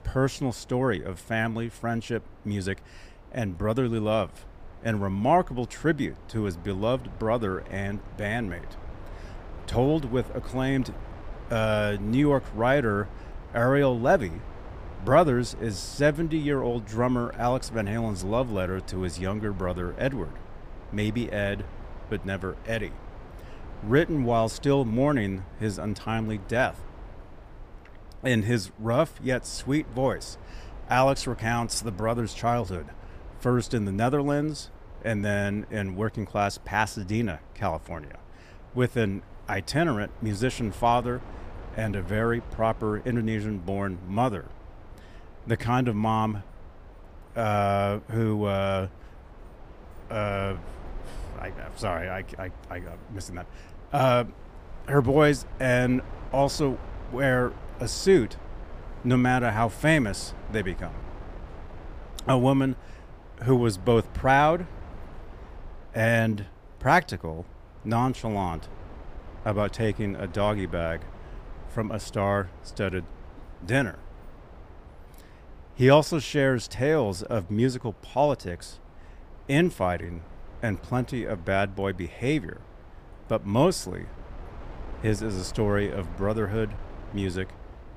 personal story of family friendship music and brotherly love and remarkable tribute to his beloved brother and bandmate told with acclaimed uh, new york writer ariel levy brothers is 70-year-old drummer alex van halen's love letter to his younger brother edward maybe ed but never eddie written while still mourning his untimely death in his rough yet sweet voice, Alex recounts the brother's childhood, first in the Netherlands and then in working class Pasadena, California, with an itinerant musician father and a very proper Indonesian born mother. The kind of mom uh, who, uh, uh, I, I'm sorry, I got I, I, missing that. Uh, her boys, and also where. A suit, no matter how famous they become. A woman who was both proud and practical, nonchalant about taking a doggy bag from a star studded dinner. He also shares tales of musical politics, infighting, and plenty of bad boy behavior, but mostly his is a story of brotherhood music